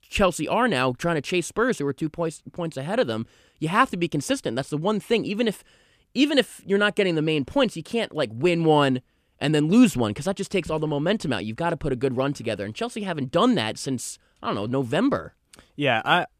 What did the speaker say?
Chelsea are now trying to chase Spurs, who were two points points ahead of them. You have to be consistent. That's the one thing. Even if, even if you're not getting the main points, you can't like win one and then lose one because that just takes all the momentum out. You've got to put a good run together. And Chelsea haven't done that since I don't know November. Yeah, I,